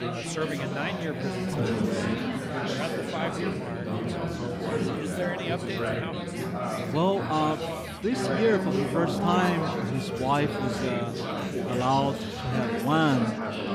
serving a nine year prison sentence. Nine year imprisonment. We're at the five year mark. Yes, yes. Is there any update on how he's doing? Well, uh, f- this year, for the first time, his wife was. Uh, Allowed to have one